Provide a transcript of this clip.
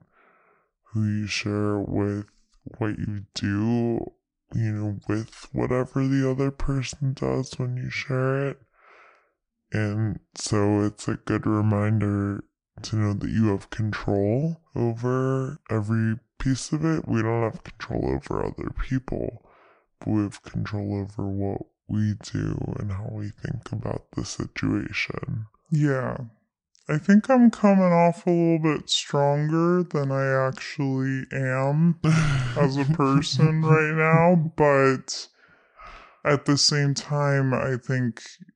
who you share with what you do you know with whatever the other person does when you share it and so it's a good reminder to know that you have control over every piece of it we don't have control over other people but we have control over what we do and how we think about the situation yeah I think I'm coming off a little bit stronger than I actually am as a person right now. But at the same time, I think